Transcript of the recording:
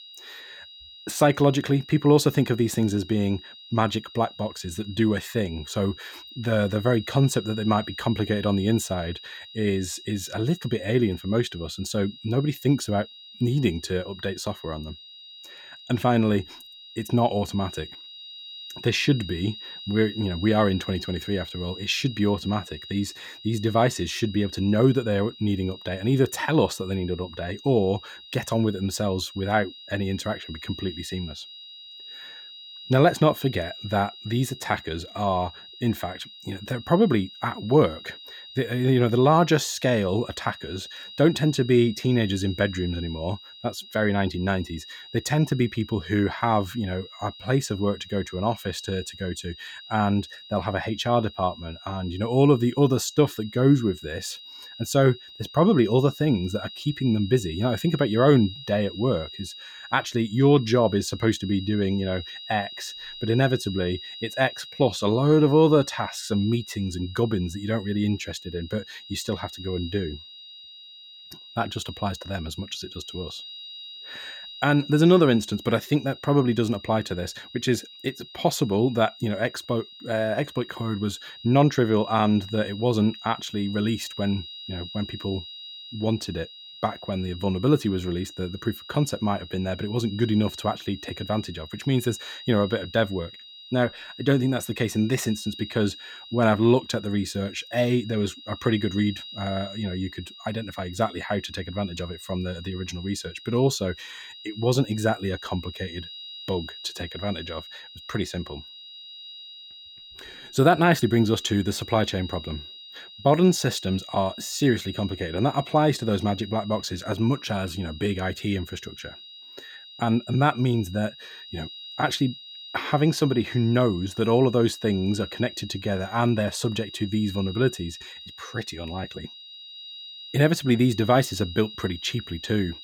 Psychologically, people also think of these things as being magic black boxes that do a thing. So the the very concept that they might be complicated on the inside is is a little bit alien for most of us, and so nobody thinks about needing to update software on them and finally it's not automatic there should be we're you know we are in 2023 after all it should be automatic these these devices should be able to know that they're needing update and either tell us that they need an update or get on with it themselves without any interaction be completely seamless now let's not forget that these attackers are in fact, you know, they're probably at work. The you know the larger scale attackers don't tend to be teenagers in bedrooms anymore. That's very nineteen nineties. They tend to be people who have, you know, a place of work to go to, an office to, to go to, and they'll have a HR department and you know all of the other stuff that goes with this. And so there's probably other things that are keeping them busy. You know, think about your own day at work is actually your job is supposed to be doing, you know, X, but inevitably it's X plus a load of other other tasks and meetings and gobbins that you don't really interested in but you still have to go and do that just applies to them as much as it does to us and there's another instance but i think that probably doesn't apply to this which is it's possible that you know exploit uh, exploit code was non-trivial and that it wasn't actually released when you know when people wanted it back when the vulnerability was released the, the proof of concept might have been there but it wasn't good enough to actually take advantage of which means there's you know a bit of dev work now i don't think that's the case in this instance because when i've looked at the research a there was a pretty good read uh, you know you could identify exactly how to take advantage of it from the, the original research but also it wasn't exactly a complicated bug to take advantage of it was pretty simple so that nicely brings us to the supply chain problem modern systems are seriously complicated and that applies to those magic black boxes as much as you know big it infrastructure and and that means that you know actually Having somebody who knows that all of those things are connected together and they're subject to these vulnerabilities is pretty unlikely. Inevitably, these devices are built pretty cheaply too.